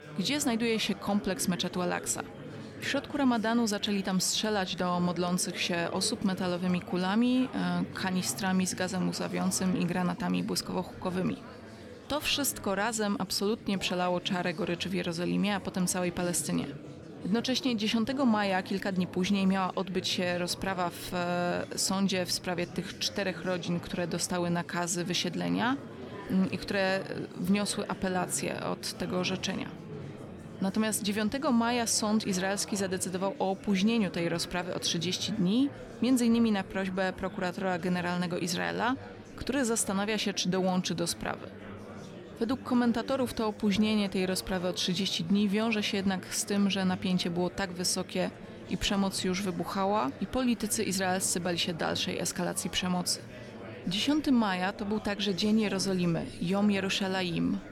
gdzie znajduje się kompleks meczetu al W środku ramadanu zaczęli tam strzelać do modlących się osób metalowymi kulami, kanistrami z gazem łzawiącym i granatami błyskowo to wszystko razem absolutnie przelało czarę goryczy w Jerozolimie, a potem całej Palestynie. Jednocześnie 10 maja, kilka dni później, miała odbyć się rozprawa w sądzie w sprawie tych czterech rodzin, które dostały nakazy wysiedlenia i które wniosły apelację od tego orzeczenia. Natomiast 9 maja sąd izraelski zadecydował o opóźnieniu tej rozprawy o 30 dni, m.in. na prośbę prokuratora generalnego Izraela, który zastanawia się, czy dołączy do sprawy. Według komentatorów to opóźnienie tej rozprawy o 30 dni wiąże się jednak z tym, że napięcie było tak wysokie i przemoc już wybuchała i politycy izraelscy bali się dalszej eskalacji przemocy. 10 maja to był także Dzień Jerozolimy, Jom Yerushalayim,